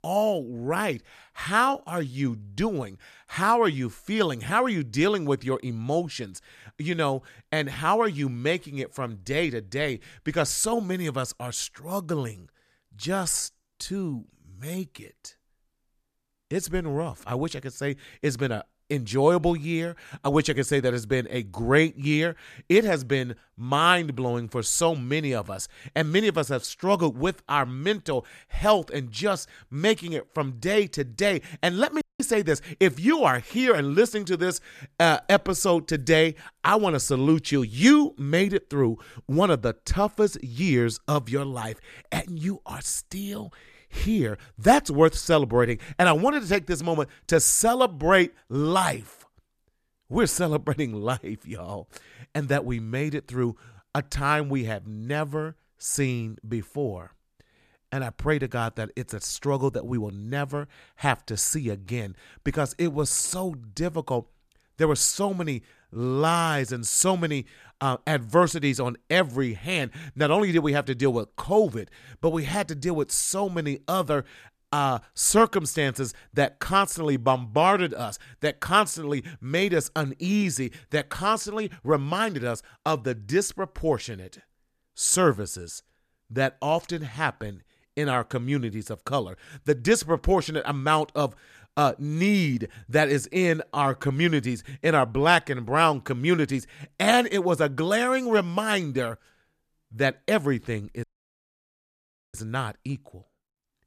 all right? How are you doing? How are you feeling? How are you dealing with your emotions? You know, and how are you making it from day to day? Because so many of us are struggling. Just to make it. It's been rough. I wish I could say it's been a Enjoyable year. Which I wish I could say that has been a great year. It has been mind blowing for so many of us, and many of us have struggled with our mental health and just making it from day to day. And let me say this: if you are here and listening to this uh, episode today, I want to salute you. You made it through one of the toughest years of your life, and you are still. Here, that's worth celebrating. And I wanted to take this moment to celebrate life. We're celebrating life, y'all, and that we made it through a time we have never seen before. And I pray to God that it's a struggle that we will never have to see again because it was so difficult. There were so many lies and so many. Uh, Adversities on every hand. Not only did we have to deal with COVID, but we had to deal with so many other uh, circumstances that constantly bombarded us, that constantly made us uneasy, that constantly reminded us of the disproportionate services that often happen in our communities of color. The disproportionate amount of a need that is in our communities in our black and brown communities and it was a glaring reminder that everything is not equal